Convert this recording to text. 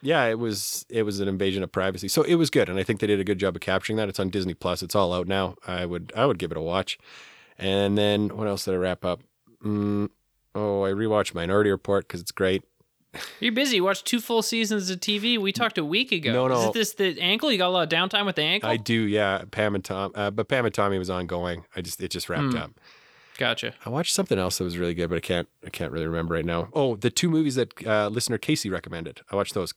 yeah, it was, it was an invasion of privacy. So it was good. And I think they did a good job of capturing that. It's on Disney Plus. It's all out now. I would, I would give it a watch. And then what else did I wrap up? Mm, oh, I rewatched Minority Report because it's great. You're busy. You watch two full seasons of TV. We talked a week ago. No, no. Is this the ankle? You got a lot of downtime with the ankle. I do. Yeah, Pam and Tom. Uh, but Pam and Tommy was ongoing. I just it just wrapped mm. up. Gotcha. I watched something else that was really good, but I can't. I can't really remember right now. Oh, the two movies that uh, listener Casey recommended. I watched those